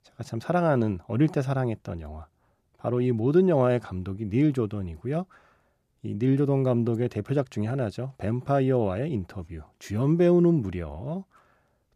제가 참 사랑하는 어릴 때 사랑했던 영화 바로 이 모든 영화의 감독이 닐 조던이고요. 닐조동 감독의 대표작 중에 하나죠. 뱀파이어와의 인터뷰. 주연 배우는 무려